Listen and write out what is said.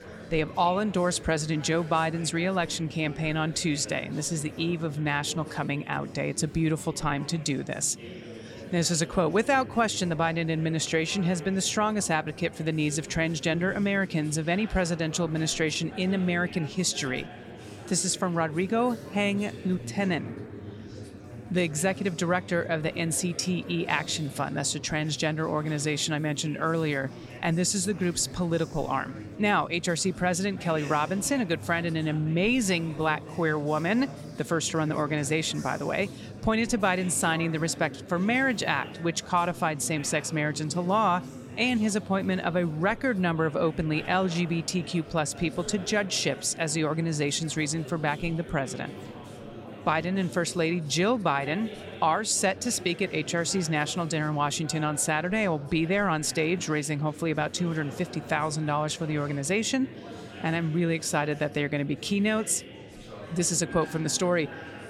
they have all endorsed President Joe Biden's reelection campaign on Tuesday. And this is the eve of National Coming Out Day. It's a beautiful time to do this. And this is a quote Without question, the Biden administration has been the strongest advocate for the needs of transgender Americans of any presidential administration in American history. This is from Rodrigo Heng Lieutenant. The executive director of the NCTE Action Fund. That's a transgender organization I mentioned earlier. And this is the group's political arm. Now, HRC President Kelly Robinson, a good friend and an amazing black queer woman, the first to run the organization, by the way, pointed to Biden signing the Respect for Marriage Act, which codified same sex marriage into law, and his appointment of a record number of openly LGBTQ plus people to judgeships as the organization's reason for backing the president. Biden and First Lady Jill Biden are set to speak at HRC's National Dinner in Washington on Saturday. I will be there on stage, raising hopefully about $250,000 for the organization. And I'm really excited that they're going to be keynotes. This is a quote from the story.